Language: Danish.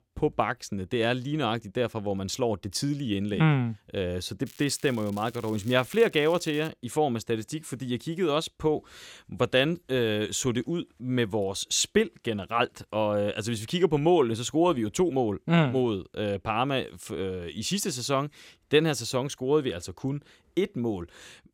på baksen. det er lige nøjagtigt derfor hvor man slår det tidlige indlag. Mm. Øh, så det, det stemmer jo meget godt overens. Men jeg har flere gaver til jer i form af statistik, fordi jeg kiggede også på hvordan øh, så det ud med med vores spil generelt. og øh, altså, Hvis vi kigger på målene, så scorede vi jo to mål mm. mod øh, Parma f- øh, i sidste sæson. Den her sæson scorede vi altså kun et mål.